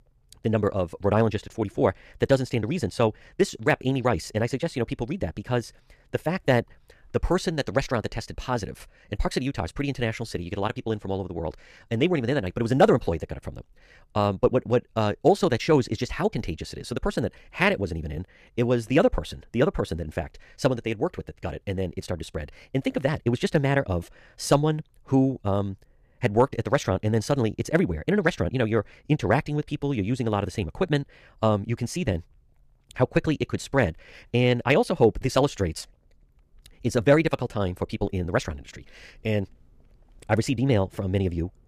the number of Rhode Island just at 44 that doesn't stand to reason. So this rep, Amy Rice, and I suggest, you know, people read that because the fact that the person that the restaurant that tested positive in Park City, Utah is pretty international city. You get a lot of people in from all over the world, and they weren't even there that night, but it was another employee that got it from them. Um, but what what uh, also that shows is just how contagious it is. So the person that had it wasn't even in. it was the other person, the other person that in fact, someone that they had worked with that got it and then it started to spread. And think of that. It was just a matter of someone who um, had worked at the restaurant and then suddenly it's everywhere. And in a restaurant, you know, you're interacting with people, you're using a lot of the same equipment. Um, you can see then, how quickly it could spread and i also hope this illustrates it's a very difficult time for people in the restaurant industry and i've received email from many of you